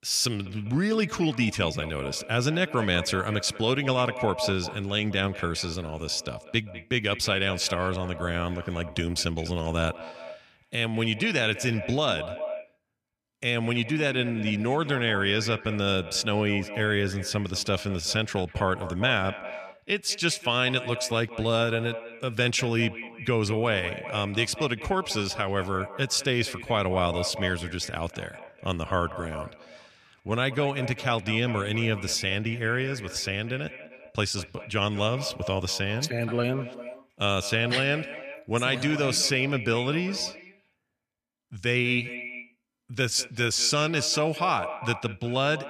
some really cool details I noticed. As a necromancer, I'm exploding a lot of corpses and laying down curses and all this stuff. Big, big upside down stars on the ground looking like doom symbols and all that. And when you do that, it's in blood. And when you do that in the northern areas, up in the snowy areas and some of the stuff in the central part of the map, it's just fine. It looks like blood and it eventually. Goes away. Um, the exploded corpses, however, it stays for quite a while. Those smears are just out there on the hard ground. When I go into Caldeum or any of the sandy areas with sand in it, places John loves with all the sand, Sandland, uh, Sandland. When sand I do land. those same abilities, they, this, the sun is so hot that the blood